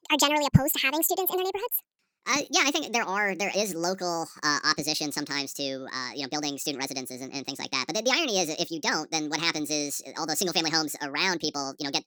are generally opposed to having students in their neighborhoods uh, yeah i think there are there is local uh, opposition sometimes to uh, you know building student residences and, and things like that but the, the irony is if you don't then what happens is all those single family homes around people you know get